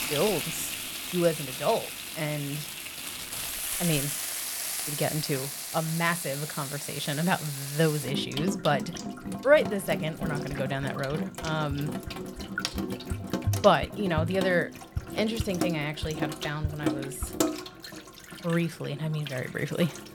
builds you as an adult. And I mean, we could get into a massive conversation about those issues, but right this second, we're not going to go down that road. Um, but you know, the other interesting thing I actually had found when I was briefly—and I mean very